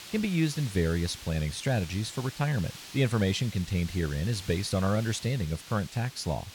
can be used in various planning strategies for retirement. The information contained herein is based on our understanding of current tax law.